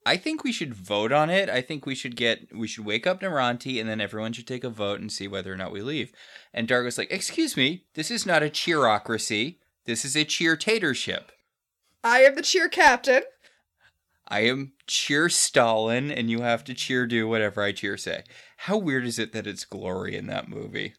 I think we should vote on it. I think we should get, we should wake up Naranti and then everyone should take a vote and see whether or not we leave. And Dargo's like, Excuse me, this is not a cheerocracy. This is a cheer tatership. I am the cheer captain. I am cheer Stalin, and you have to cheer do whatever I cheer say. How weird is it that it's glory in that movie?